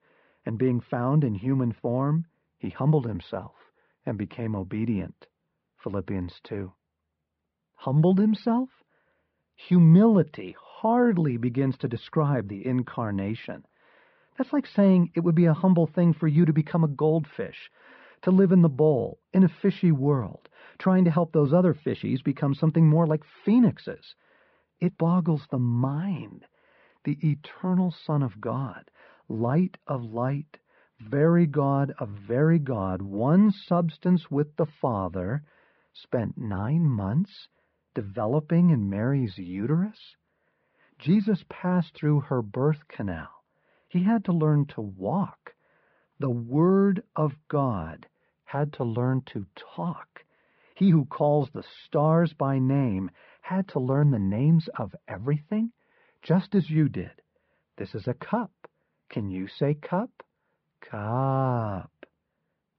and being found in human form, he humbled himself and became obedient. Philippians 2. Humbled himself? Humility hardly begins to describe the incarnation. That's like saying it would be a humble thing for you to become a goldfish, to live in the bowl, in a fishy world, trying to help those other fishies become something more like phoenixes. It boggles the mind. The eternal Son of God, light of light, very God of very God, one substance with the Father, spent nine months developing in Mary's uterus. Jesus passed through her birth canal. He had to learn to walk. The Word of God had to learn to talk. He who calls the stars by name had to learn the names of everything, just as you did. This is a cup. Can you say cup? Cup.